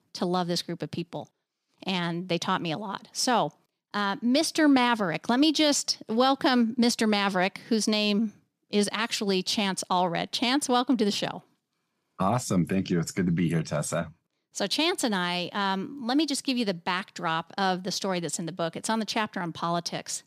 to love this group of people and they taught me a lot so uh, mr maverick let me just welcome mr maverick whose name is actually chance allred chance welcome to the show awesome thank you it's good to be here tessa so chance and i um, let me just give you the backdrop of the story that's in the book it's on the chapter on politics